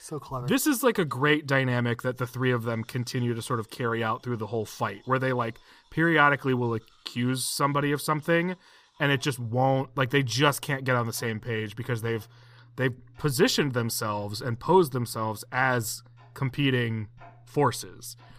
So clever. This is like a great dynamic that the three of them continue to sort of carry out through the whole fight where they like periodically will accuse somebody of something and it just won't like they just can't get on the same page because they've they've positioned themselves and posed themselves as competing forces